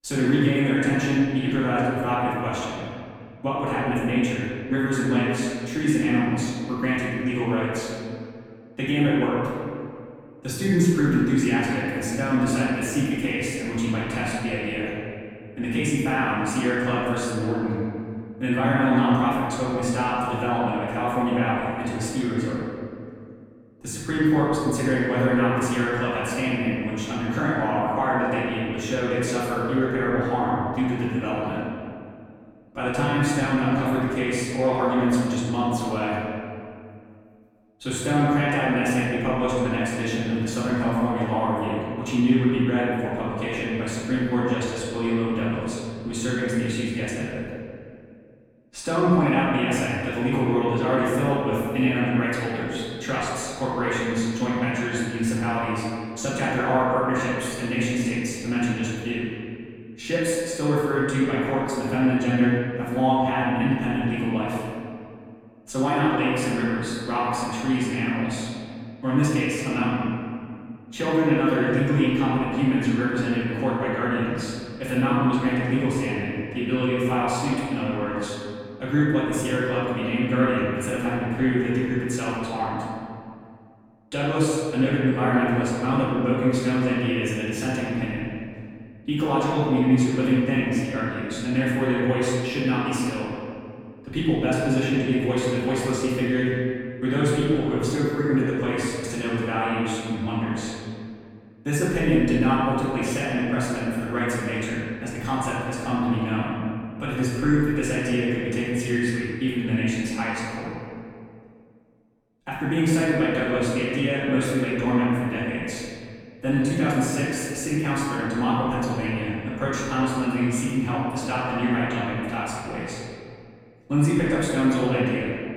so to regain their attention he improvised a provocative question what would happen if nature rivers and lakes trees and animals were granted legal rights the gambit worked the students proved enthusiastic and stone decided to seek a case in which he might test the idea in the case he found sierra club versus morton an environmental nonprofit was hoping to stop the development of a california valley into a ski resort the Supreme Court was considering whether or not the Sierra Club had standing, which, under current law, required that they be able to show they'd suffer irreparable harm due to the development. By the time Stone uncovered the case, oral arguments were just months away. So Stone cranked out an essay to be published in the next edition of the Southern California Law Review, which he knew would be read before publication by Supreme Court Justice William O. Douglas, who was serving as the issue's guest editor. Stone pointed out in the essay that the legal world is already filled with inanimate rights holders, trusts, corporations, joint ventures, municipalities, subchapter R partnerships, and nation states, to mention just a few. Ships, still referred to by courts in the feminine gender, have long had an independent legal life. So why not lakes and rivers, rocks and trees and animals, or in this case, a mountain? Children and other legally incompetent humans are represented in court by guardians. If the mountain was granted legal standing, the ability to file suit, in other words, a group like the Sierra Club could be named guardian instead of having to prove that the group itself was harmed. Douglas, a noted environmentalist, wound up invoking Stone's ideas in a dissenting opinion. Ecological communities are living things, he argues, and therefore their voice should not be stilled. The people best positioned to give voice to the voiceless, he figured, were those people who have so frequented the place as to know its values and wonders. This opinion did not ultimately set any precedent for the rights of nature, as the concept has come to be known. But it has proved that this idea could be taken seriously even in the nation's highest court. After being cited by Douglas, the idea mostly lay dormant for decades. Then in 2006, a city councilor in Tamaqua, Pennsylvania, approached Thomas Lindsay seeking help to stop the nearby dumping of toxic waste. Lindsay picked up Stone's old idea.